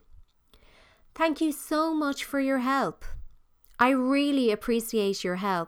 Thank you so much for your help. I really appreciate your